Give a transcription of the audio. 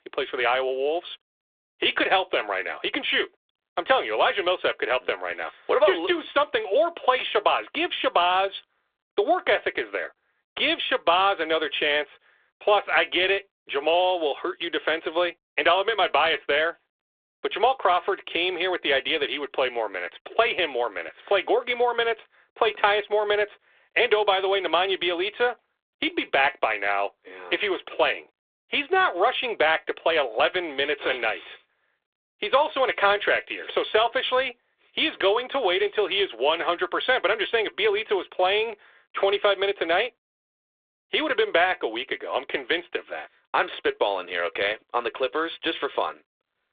He plays for the Iowa Wolves. He could help them right now. He can shoot. I'm telling you, Elijah Millsap could help them right now. What about just do something or play Shabazz? Give Shabazz the work ethic is there. Give Shabazz another chance. Plus, I get it. Jamal will hurt you defensively. And I'll admit my bias there, but Jamal Crawford came here with the idea that he would play more minutes, play him more minutes, play Gorgi more minutes, play Tyus more minutes. And oh, by the way, Nemanja Bielica, he'd be back by now yeah. if he was playing. He's not rushing back to play eleven minutes a night. He's also in a contract year. So selfishly, he is going to wait until he is one hundred percent. But I'm just saying if Bielitza was playing twenty five minutes a night, he would have been back a week ago. I'm convinced of that. I'm spitballing here, okay? On the Clippers, just for fun. Uh the,